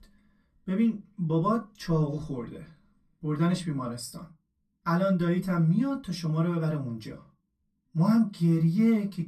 ببین بابات چاقو خورده بردنش بیمارستان الان داییتم میاد تا شما رو ببره اونجا ما هم گریه